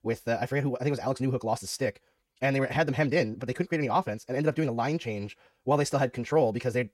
with uh, I forget who I think it was Alex Newhook lost his stick, and they were had them hemmed in, but they couldn't create any offense and ended up doing a line change while they still had control because they